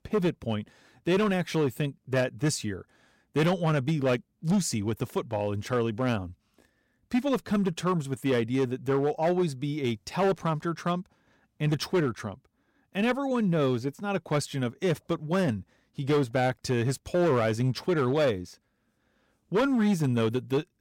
pivot point they don't actually think that this year they don't want to be like lucy with the football in charlie brown. people have come to terms with the idea that there will always be a teleprompter trump and a twitter trump and everyone knows it's not a question of if but when he goes back to his polarizing twitter ways. One reason, though, that the